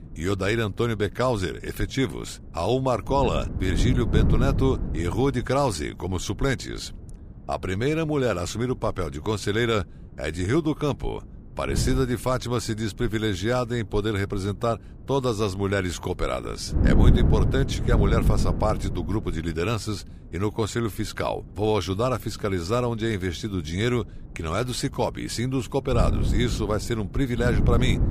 e Odair Antônio Becauser, efetivos, Raul Marcola, Virgílio Bento Neto e de Krause como suplentes. A primeira mulher a assumir o papel de conselheira é de Rio do Campo. Parecida de Fátima se diz privilegiada em poder representar todas as mulheres cooperadas. É muito importante que a mulher faça parte do grupo de lideranças e no Conselho Fiscal. Vou ajudar a fiscalizar onde é investido o dinheiro, que não é do Cicobi, e sim dos cooperados. E isso vai ser um privilégio para mim,